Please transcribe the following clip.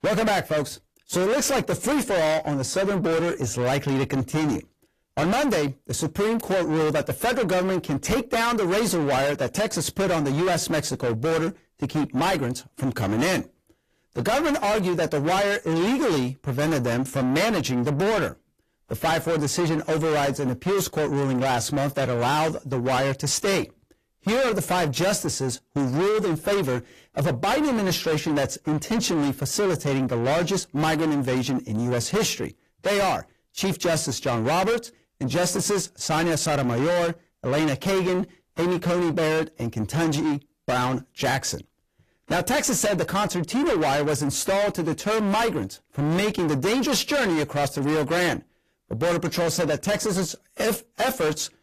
Welcome back, folks. So it looks like the free for all on the southern border is likely to continue. On Monday, the Supreme Court ruled that the federal government can take down the razor wire that Texas put on the U.S. Mexico border to keep migrants from coming in. The government argued that the wire illegally prevented them from managing the border. The 5-4 decision overrides an appeals court ruling last month that allowed the wire to stay. Here are the 5 justices who ruled in favor of a Biden administration that's intentionally facilitating the largest migrant invasion in US history. They are Chief Justice John Roberts and justices Sonia Sotomayor, Elena Kagan, Amy Coney Barrett, and Ketanji Brown Jackson. Now, Texas said the concertina wire was installed to deter migrants from making the dangerous journey across the Rio Grande. But Border Patrol said that Texas's eff- efforts